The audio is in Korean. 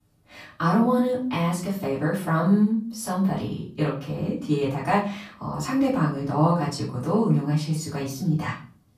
I don't want to ask a favor from somebody. 이렇게 뒤에다가 상대방을 넣어가지고도 응용하실 수가 있습니다.